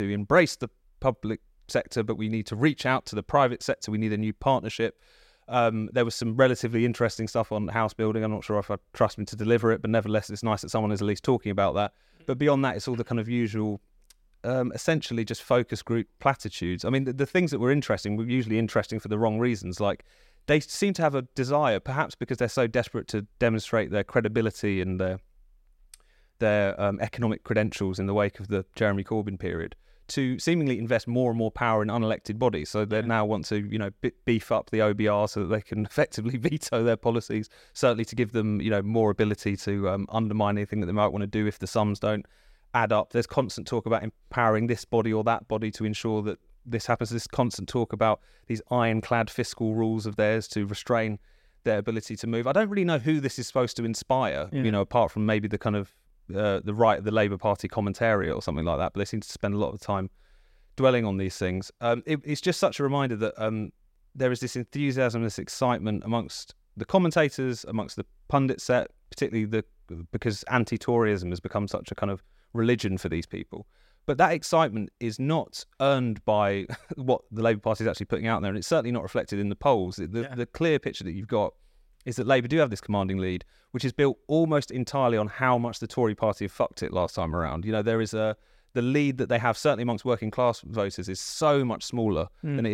embrace the public. Sector, but we need to reach out to the private sector. We need a new partnership. Um, there was some relatively interesting stuff on house building. I'm not sure if I trust me to deliver it, but nevertheless, it's nice that someone is at least talking about that. But beyond that, it's all the kind of usual, um, essentially just focus group platitudes. I mean, the, the things that were interesting were usually interesting for the wrong reasons. Like they seem to have a desire, perhaps because they're so desperate to demonstrate their credibility and their their um, economic credentials in the wake of the Jeremy Corbyn period. To seemingly invest more and more power in unelected bodies, so they yeah. now want to, you know, b- beef up the OBR so that they can effectively veto their policies. Certainly, to give them, you know, more ability to um, undermine anything that they might want to do if the sums don't add up. There's constant talk about empowering this body or that body to ensure that this happens. This constant talk about these ironclad fiscal rules of theirs to restrain their ability to move. I don't really know who this is supposed to inspire, yeah. you know, apart from maybe the kind of. Uh, the right of the Labour Party commentary or something like that, but they seem to spend a lot of time dwelling on these things. Um, it, it's just such a reminder that um, there is this enthusiasm, this excitement amongst the commentators, amongst the pundit set, particularly the because anti Toryism has become such a kind of religion for these people. But that excitement is not earned by what the Labour Party is actually putting out there, and it's certainly not reflected in the polls. The, yeah. the clear picture that you've got. Is that Labour do have this commanding lead, which is built almost entirely on how much the Tory Party have fucked it last time around. You know, there is a the lead that they have certainly amongst working class voters is so much smaller mm. than